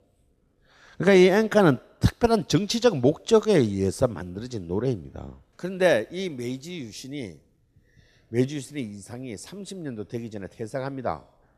그러니까 이 앵카는 특별한 정치적 목적에 의해서 만들어진 노래입니다. 그런데 이 메이지 유신이, 메이지 유신의 이상이 30년도 되기 전에 태생합니다.